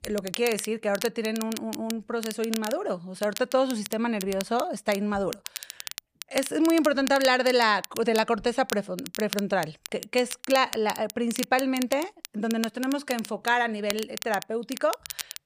lo que quiere decir que ahorita tienen un, un, un proceso inmaduro, o sea, ahorita todo su sistema nervioso está inmaduro. Es muy importante hablar de la, de la corteza pre- prefrontal, que, que es la, la, principalmente donde nos tenemos que enfocar a nivel terapéutico